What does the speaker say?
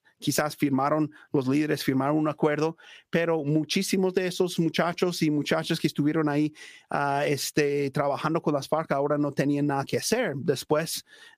quizás firmaron, los líderes firmaron un acuerdo, pero muchísimos de esos muchachos y muchachas que estuvieron ahí uh, este, trabajando con las FARC ahora no tenían nada que hacer después